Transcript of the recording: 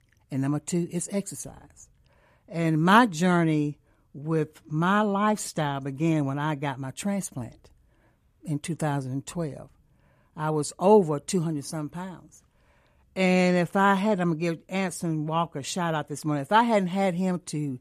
and number two is exercise and my journey with my lifestyle began when I got my transplant in 2012. I was over 200 some pounds, and if I had, I'm gonna give Anson Walker a shout out this morning. If I hadn't had him to